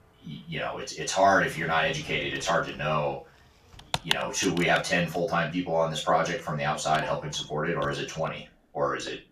you know it's it's hard if you're not educated it's hard to know you know should we have 10 full-time people on this project from the outside helping support it or is it 20 or is it